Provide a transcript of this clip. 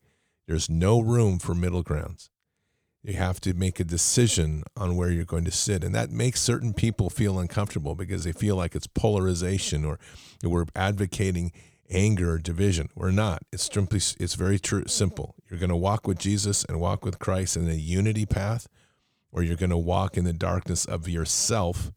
there's no room for middle grounds you have to make a decision on where you're going to sit. And that makes certain people feel uncomfortable because they feel like it's polarization or we're advocating anger or division. We're not. It's simply. It's very tr- simple. You're going to walk with Jesus and walk with Christ in a unity path, or you're going to walk in the darkness of yourself